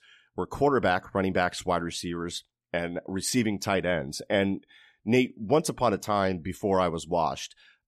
were quarterback, running backs, wide receivers and receiving tight ends. And Nate, once upon a time before I was washed,